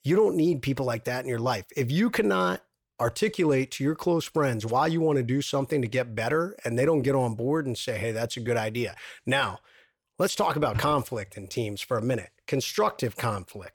you don't need people like that in your life. If you cannot articulate to your close friends why you want to do something to get better and they don't get on board and say, hey, that's a good idea. Now, let's talk about conflict in teams for a minute constructive